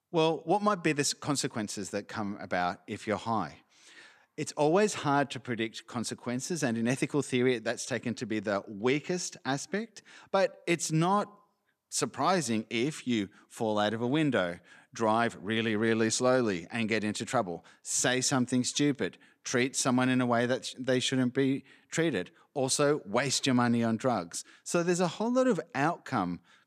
Well, what might be the consequences that come about if you're high? It's always hard to predict consequences, and in ethical theory, that's taken to be the weakest aspect, but it's not. Surprising if you fall out of a window, drive really, really slowly and get into trouble, say something stupid, treat someone in a way that they shouldn't be treated, also waste your money on drugs. So there's a whole lot of outcome